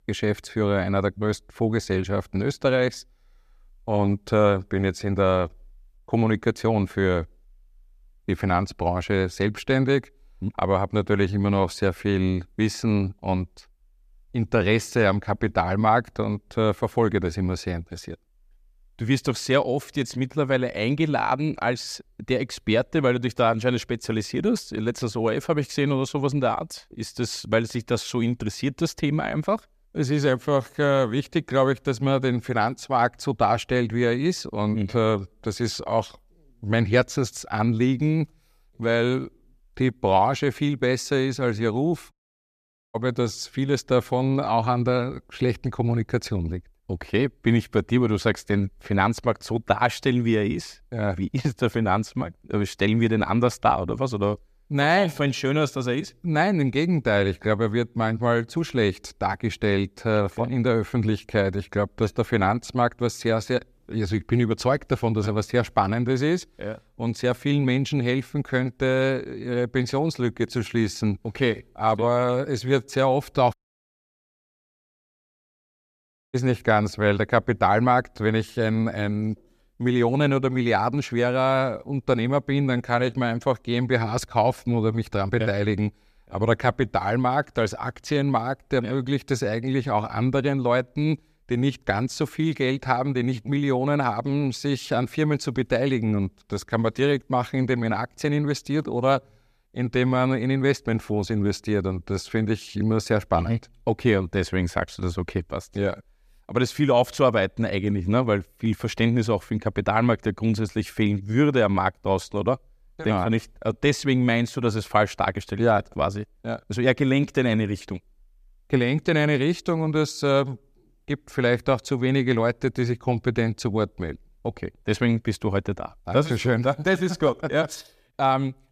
Geschäftsführer einer der größten Vorgesellschaften Österreichs und bin jetzt in der Kommunikation für die Finanzbranche selbstständig, mhm. aber habe natürlich immer noch sehr viel Wissen und Interesse am Kapitalmarkt und äh, verfolge das immer sehr interessiert. Du wirst doch sehr oft jetzt mittlerweile eingeladen als der Experte, weil du dich da anscheinend spezialisiert hast. Letztes ORF habe ich gesehen oder sowas in der Art. Ist das, weil sich das so interessiert, das Thema einfach? Es ist einfach äh, wichtig, glaube ich, dass man den Finanzmarkt so darstellt, wie er ist und mhm. äh, das ist auch. Mein Herz ist das Anliegen, weil die Branche viel besser ist als Ihr Ruf. glaube, dass vieles davon auch an der schlechten Kommunikation liegt. Okay, bin ich bei dir, wo du sagst, den Finanzmarkt so darstellen, wie er ist. Ja. Wie ist der Finanzmarkt? Stellen wir den anders dar, oder was? Oder schöner, dass er ist? Nein, im Gegenteil. Ich glaube, er wird manchmal zu schlecht dargestellt von in der Öffentlichkeit. Ich glaube, dass der Finanzmarkt was sehr, sehr also ich bin überzeugt davon, dass er etwas sehr Spannendes ist ja. und sehr vielen Menschen helfen könnte, ihre Pensionslücke zu schließen. Okay. Aber ja. es wird sehr oft auch verstehe es nicht ganz, weil der Kapitalmarkt, wenn ich ein, ein Millionen- oder milliardenschwerer Unternehmer bin, dann kann ich mir einfach GmbHs kaufen oder mich daran beteiligen. Ja. Aber der Kapitalmarkt als Aktienmarkt ermöglicht ja. es eigentlich auch anderen Leuten. Die nicht ganz so viel Geld haben, die nicht Millionen haben, sich an Firmen zu beteiligen. Und das kann man direkt machen, indem man in Aktien investiert oder indem man in Investmentfonds investiert. Und das finde ich immer sehr spannend. Okay. okay, und deswegen sagst du, dass okay passt. Ja. Aber das ist viel aufzuarbeiten eigentlich, ne? weil viel Verständnis auch für den Kapitalmarkt ja grundsätzlich fehlen würde am Markt draußen, oder? Ja. Genau. Deswegen meinst du, dass es falsch dargestellt wird. Quasi. Ja, quasi. Also er gelenkt in eine Richtung. Gelenkt in eine Richtung und das äh Gibt vielleicht auch zu wenige Leute, die sich kompetent zu Wort melden. Okay. Deswegen bist du heute da. Das Dankeschön. ist schön. Das ist gut. ja. ähm,